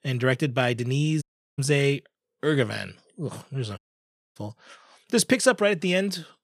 and directed by Denise Gamze Ergovan. There's a mouthful. This picks up right at the end